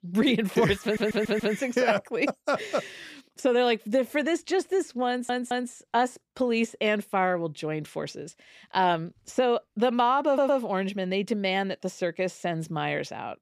Reinforcements exactly. so they're like, for this, just this once, us police and fire will join forces. Um, so the mob of Orangemen, they demand that the circus sends Myers out.